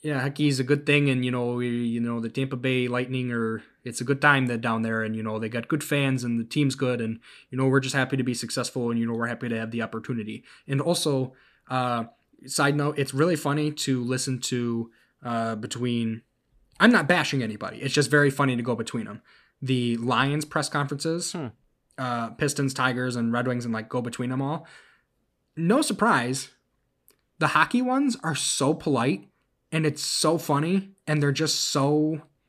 yeah hockey's a good thing and you know we, you know the Tampa bay lightning or it's a good time that down there, and you know, they got good fans, and the team's good, and you know, we're just happy to be successful, and you know, we're happy to have the opportunity. And also, uh, side note, it's really funny to listen to uh, between I'm not bashing anybody, it's just very funny to go between them. The Lions press conferences, hmm. uh, Pistons, Tigers, and Red Wings, and like go between them all. No surprise, the hockey ones are so polite, and it's so funny, and they're just so